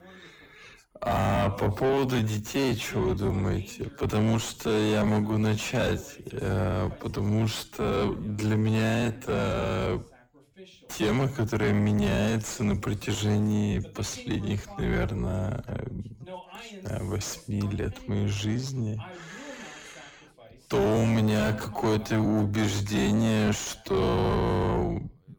А по поводу детей, что вы думаете? Потому что я могу начать. Потому что для меня это... Тема, которая меняется на протяжении последних, наверное, восьми лет моей жизни, то у меня какое-то убеждение, что